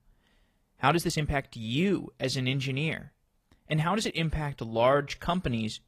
How does this impact you as an engineer? And how does it impact large companies